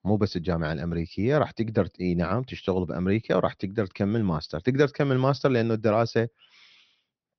مو بس الجامعه الامريكيه راح تقدر اي نعم تشتغل بامريكا وراح تقدر تكمل ماستر تقدر تكمل ماستر لانه الدراسه